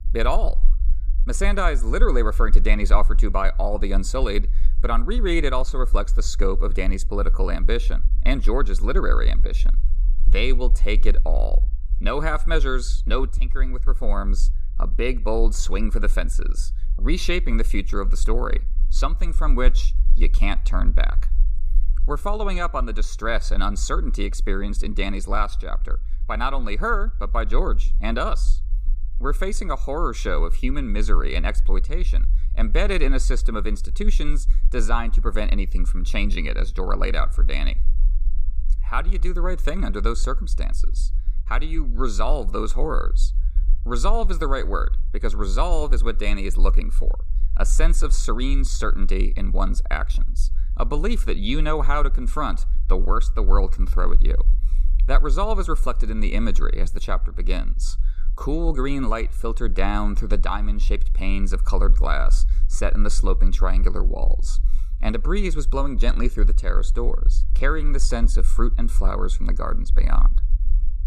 it all. Masandai is literally referring to Danny's offer to buy all the unsullied, but on reread it also reflects the scope of Danny's political ambition, and George's literary ambition. They will take it all. No half-measures, no tinkering with reforms, a big bold swing for the fences, reshaping the future of the story, something from which you can't turn back. We're following up on the distress and uncertainty experienced in Danny's last chapter by not only her, but by George and us. We're facing a horror show of human misery and exploitation embedded in a system of institutions designed to prevent anything from changing it, as Dora laid out for Danny. How do you do the right thing under those circumstances? How do you resolve those horrors? Resolve is the right word, because resolve is what Danny is looking for. A sense of serene certainty in one's actions. A belief that you know how to confront the worst the world can throw at you. That resolve is reflected in the imagery as the chapter begins. Cool green light filtered down through the diamond shaped panes of colored glass set in the sloping triangular walls, and a breeze was blowing gently through the terrace doors, carrying the scents of fruit and flowers from the gardens beyond.